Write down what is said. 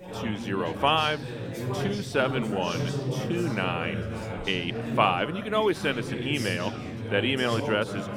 1205-271-2985. And you can always send us an email. That email address is